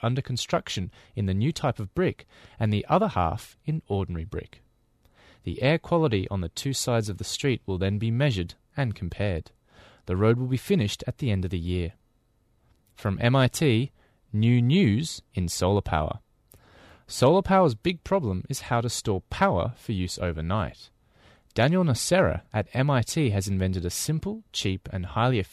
under construction in the new type of brick and the other half in ordinary brick. The air quality on the two sides of the street will then be measured. And compared. The road will be finished at the end of the year. From MIT New News in Solar Power Solar power's big problem is how to store power for use overnight. Daniel Nocera at MIT has invented a simple, cheap, and highly